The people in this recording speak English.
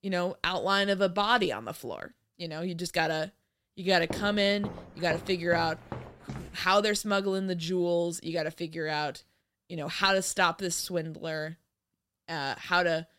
you know, outline of a body on the floor. You know, you just gotta, you gotta come in. You gotta figure out who, how they're smuggling the jewels. You gotta figure out, you know, how to stop this swindler. Uh, how to,